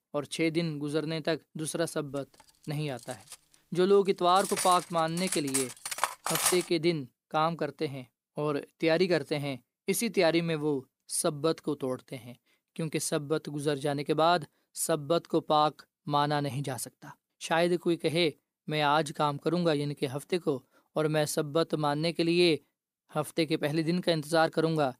اور چھ دن گزرنے تک دوسرا سبت نہیں آتا ہے جو لوگ اتوار کو پاک ماننے کے لیے ہفتے کے دن کام کرتے ہیں اور تیاری کرتے ہیں اسی تیاری میں وہ سبت کو توڑتے ہیں کیونکہ سبت گزر جانے کے بعد سبت کو پاک مانا نہیں جا سکتا شاید کوئی کہے میں آج کام کروں گا ان کے ہفتے کو اور میں سبت ماننے کے لیے ہفتے کے پہلے دن کا انتظار کروں گا